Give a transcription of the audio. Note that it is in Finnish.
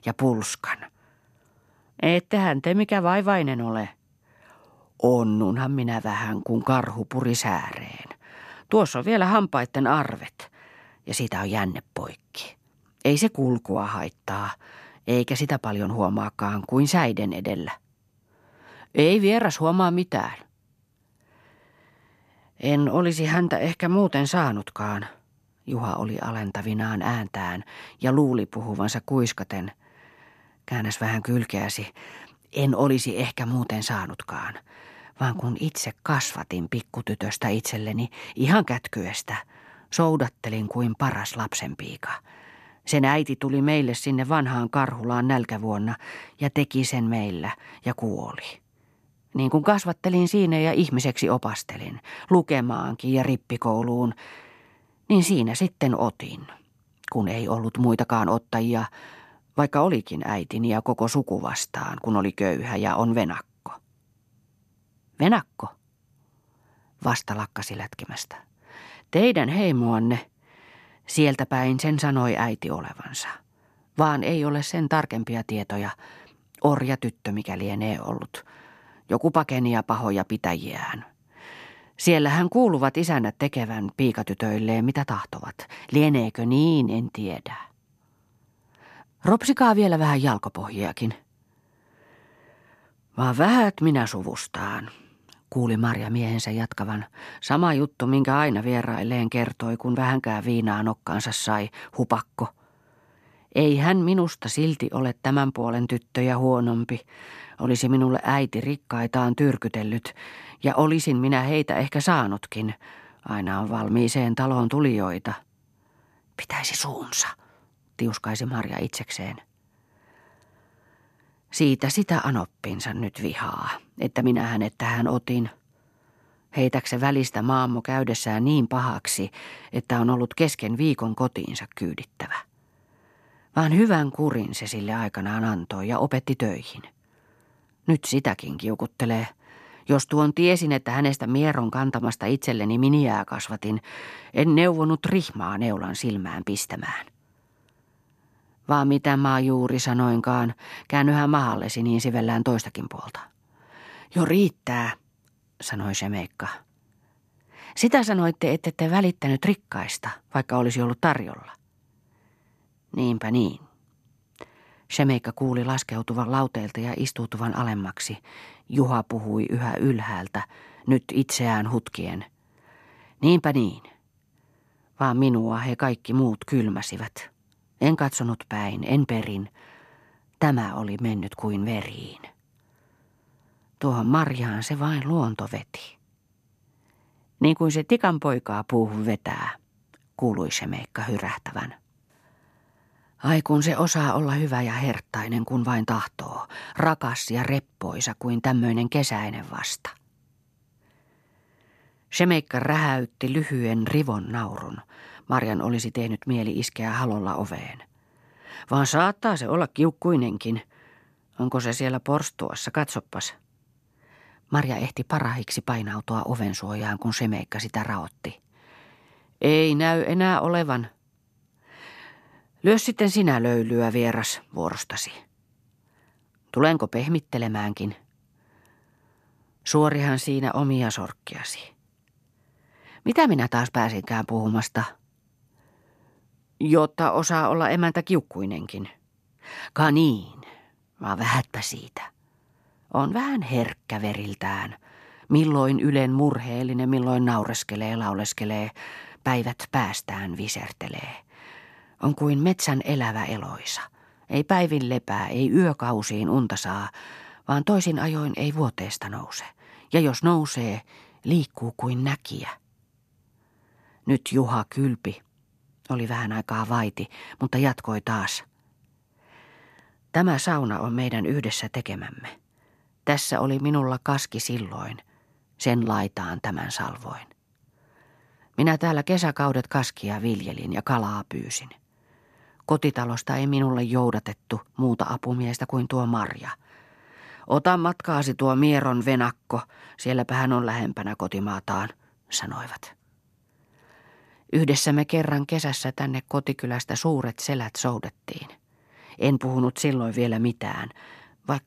ja pulskan. Ettehän te mikä vaivainen ole. Onnunhan minä vähän, kun karhu puri sääreen. Tuossa on vielä hampaitten arvet. Ja siitä on jänne poikki. Ei se kulkua haittaa eikä sitä paljon huomaakaan kuin säiden edellä. Ei vieras huomaa mitään. En olisi häntä ehkä muuten saanutkaan, Juha oli alentavinaan ääntään ja luuli puhuvansa kuiskaten. Käännäs vähän kylkeäsi, en olisi ehkä muuten saanutkaan, vaan kun itse kasvatin pikkutytöstä itselleni ihan kätkyestä, soudattelin kuin paras lapsenpiika. Sen äiti tuli meille sinne vanhaan karhulaan nälkävuonna ja teki sen meillä ja kuoli. Niin kun kasvattelin siinä ja ihmiseksi opastelin, lukemaankin ja rippikouluun, niin siinä sitten otin. Kun ei ollut muitakaan ottajia, vaikka olikin äitini ja koko suku vastaan, kun oli köyhä ja on venakko. Venakko? Vasta lakkasi lätkimästä. Teidän heimuanne... Sieltäpäin sen sanoi äiti olevansa, vaan ei ole sen tarkempia tietoja, orja tyttö mikä lienee ollut, joku pakeni ja pahoja pitäjiään. Siellähän kuuluvat isännät tekevän piikatytöilleen mitä tahtovat, lieneekö niin en tiedä. Ropsikaa vielä vähän jalkopohjaakin, vaan vähät minä suvustaan kuuli Marja miehensä jatkavan. Sama juttu, minkä aina vierailleen kertoi, kun vähänkään viinaa nokkaansa sai, hupakko. Ei hän minusta silti ole tämän puolen tyttöjä huonompi. Olisi minulle äiti rikkaitaan tyrkytellyt, ja olisin minä heitä ehkä saanutkin. Aina on valmiiseen taloon tulijoita. Pitäisi suunsa, tiuskaisi Marja itsekseen. Siitä sitä anoppinsa nyt vihaa, että minä hänet tähän otin. Heitäkse välistä maammo käydessään niin pahaksi, että on ollut kesken viikon kotiinsa kyydittävä. Vaan hyvän kurin se sille aikanaan antoi ja opetti töihin. Nyt sitäkin kiukuttelee. Jos tuon tiesin, että hänestä mieron kantamasta itselleni miniää kasvatin, en neuvonut rihmaa neulan silmään pistämään. Vaan mitä maa juuri sanoinkaan, käännyhän mahallesi niin sivellään toistakin puolta. Jo riittää, sanoi se Sitä sanoitte, että te välittänyt rikkaista, vaikka olisi ollut tarjolla. Niinpä niin. Shemeikka kuuli laskeutuvan lauteelta ja istuutuvan alemmaksi. Juha puhui yhä ylhäältä, nyt itseään hutkien. Niinpä niin. Vaan minua he kaikki muut kylmäsivät. En katsonut päin, en perin. Tämä oli mennyt kuin veriin. Tuohon marjaan se vain luonto veti. Niin kuin se tikan poikaa puuhun vetää, kuului se meikka hyrähtävän. Ai kun se osaa olla hyvä ja herttainen, kun vain tahtoo, rakas ja reppoisa kuin tämmöinen kesäinen vasta. Se meikka rähäytti lyhyen rivon naurun, Marjan olisi tehnyt mieli iskeä halolla oveen. Vaan saattaa se olla kiukkuinenkin. Onko se siellä porstuassa? Katsoppas. Marja ehti parahiksi painautua oven suojaan, kun se meikka sitä raotti. Ei näy enää olevan. Lyö sitten sinä löylyä vieras vuorostasi. Tulenko pehmittelemäänkin? Suorihan siinä omia sorkkiasi. Mitä minä taas pääsinkään puhumasta? Jotta osaa olla emäntä kiukkuinenkin. Ka niin, vaan vähättä siitä. On vähän herkkä veriltään. Milloin Ylen murheellinen, milloin naureskelee, lauleskelee, päivät päästään visertelee. On kuin metsän elävä eloisa. Ei päivin lepää, ei yökausiin unta saa, vaan toisin ajoin ei vuoteesta nouse. Ja jos nousee, liikkuu kuin näkiä. Nyt Juha kylpi oli vähän aikaa vaiti, mutta jatkoi taas. Tämä sauna on meidän yhdessä tekemämme. Tässä oli minulla kaski silloin. Sen laitaan tämän salvoin. Minä täällä kesäkaudet kaskia viljelin ja kalaa pyysin. Kotitalosta ei minulle joudatettu muuta apumiestä kuin tuo marja. Ota matkaasi tuo mieron venakko, sielläpä hän on lähempänä kotimaataan, sanoivat. Yhdessä me kerran kesässä tänne kotikylästä suuret selät soudettiin. En puhunut silloin vielä mitään,